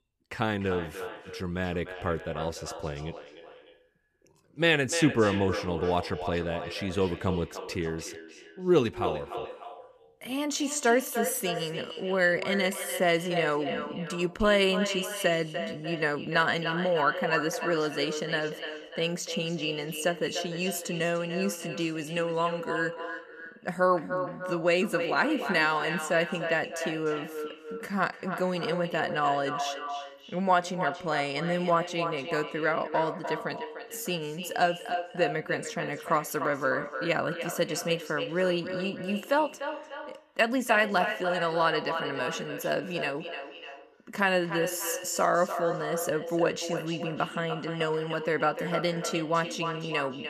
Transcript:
kind of dramatic part that Elsa's playing it. Man, it's super emotional to watch her play that, and she's overcome with tears. Really powerful. And she starts the scene where Ennis says, "You know, do you play?" And she said, "You know, not anymore." Kind of this realization of things changing and stuff that she used to know and used to do is no longer her the ways of life now. And so I think that too of going in with that knowledge and watching her play and then watching it go throughout all the different scenes of the immigrants trying to cross the river. Yeah, like you said, just made for a really you you felt at least i left feeling a lot of different emotions of you know kind of this sorrowfulness of what she's leaving behind and knowing what they're about to head into watching you know